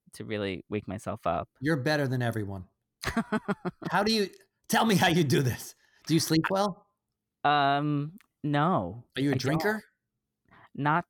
to really wake myself up. You're better than everyone. how do you tell me how you do this? Do you sleep well? Um, no. Are you a I drinker? Not